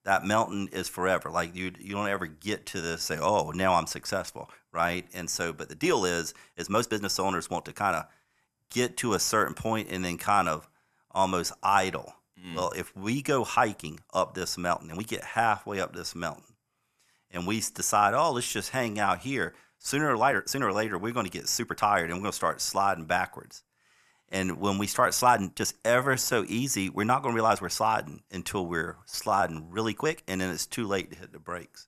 That mountain is forever. Like you, you don't ever get to this. Say, oh, now I'm successful, right? And so, but the deal is, is most business owners want to kind of get to a certain point and then kind of almost idle. Mm. Well, if we go hiking up this mountain and we get halfway up this mountain and we decide, oh, let's just hang out here, sooner or later sooner or later we're gonna get super tired and we're gonna start sliding backwards. And when we start sliding just ever so easy, we're not gonna realize we're sliding until we're sliding really quick and then it's too late to hit the brakes.